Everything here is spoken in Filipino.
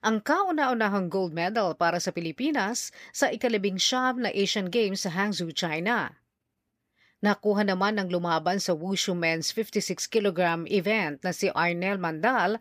ang kauna-unahang gold medal para sa Pilipinas sa ikalibing siyam na Asian Games sa Hangzhou, China. Nakuha naman ng lumaban sa Wushu Men's 56 kg event na si Arnel Mandal